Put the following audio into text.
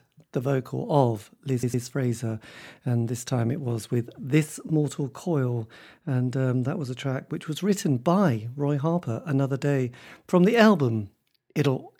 the vocal of liz fraser and this time it was with this mortal coil and um, that was a track which was written by roy harper another day from the album it'll